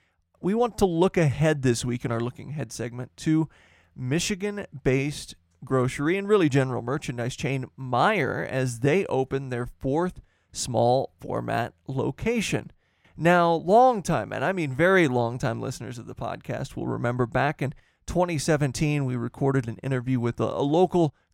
we want to look ahead this week in our Looking Ahead segment to Michigan based grocery and really general merchandise chain Meijer as they open their fourth small format location. Now, long time, and I mean very long time listeners of the podcast will remember back in 2017, we recorded an interview with a local